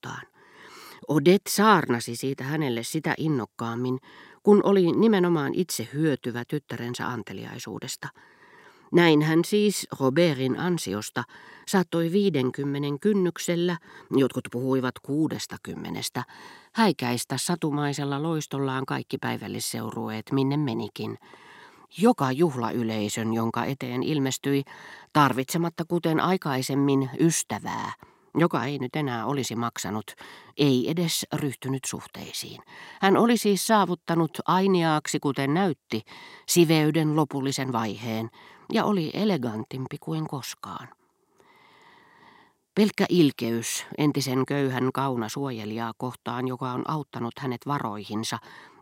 Odet saarnasi siitä hänelle sitä innokkaammin, kun oli nimenomaan itse hyötyvä tyttärensä anteliaisuudesta. Näin hän siis Robertin ansiosta sattoi 50 kynnyksellä, jotkut puhuivat kuudesta häikäistä satumaisella loistollaan kaikki seurueet minne menikin. Joka juhlayleisön, jonka eteen ilmestyi, tarvitsematta kuten aikaisemmin ystävää joka ei nyt enää olisi maksanut, ei edes ryhtynyt suhteisiin. Hän oli siis saavuttanut ainiaaksi, kuten näytti, siveyden lopullisen vaiheen, ja oli elegantimpi kuin koskaan. Pelkkä ilkeys entisen köyhän kaunasuojelijaa kohtaan, joka on auttanut hänet varoihinsa